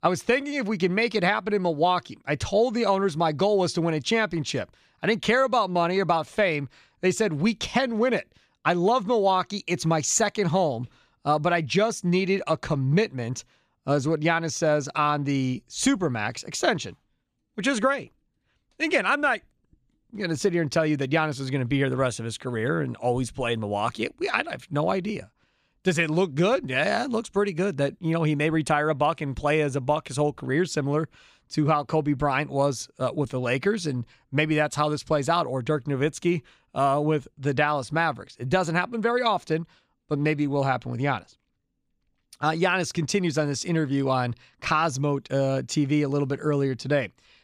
I was thinking if we could make it happen in Milwaukee. I told the owners my goal was to win a championship. I didn't care about money or about fame. They said, we can win it. I love Milwaukee. It's my second home, uh, but I just needed a commitment. Is what Giannis says on the supermax extension, which is great. Again, I'm not going to sit here and tell you that Giannis is going to be here the rest of his career and always play in Milwaukee. I have no idea. Does it look good? Yeah, it looks pretty good that you know he may retire a Buck and play as a Buck his whole career, similar to how Kobe Bryant was uh, with the Lakers, and maybe that's how this plays out. Or Dirk Nowitzki uh, with the Dallas Mavericks. It doesn't happen very often, but maybe it will happen with Giannis. Uh, Giannis continues on this interview on Cosmo uh, TV a little bit earlier today.